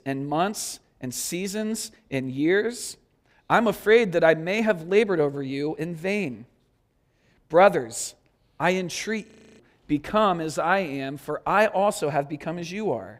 and months and seasons and years. I'm afraid that I may have labored over you in vain. Brothers, I entreat become as I am, for I also have become as you are.